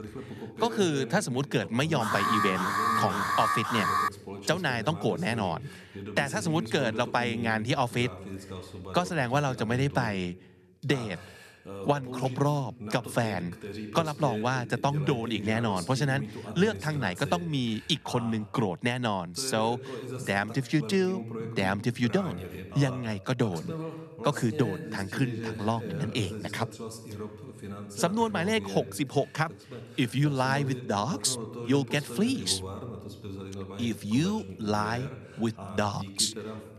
ก็คือถ้าสมมติเกิดไม่ยอมไปอีเวนต์ของออฟฟิศเนี่ยเจ้านายต้องโกรธแน่นอนแต่ถ้าสมมติเกิดเราไปงานที่ออฟฟิศก็แสดงว่าเราจะไม่ได้ไปเดทวันครบรอบกับแฟนก็รับรองว่าจะต้องโดนอีกแน่นอนเพราะฉะนั้นเลือกทางไหนก็ต้องมีอีกคนหนึ่งโกรธแน่นอน so damn if you do damn if you don't ยังไงก็โดนก็คือโดนทางขึ้นทางล่องนั่นเองนะครับสำนวนหมายเลข66ครับ if you lie with dogs you'll get fleas if you lie with dogs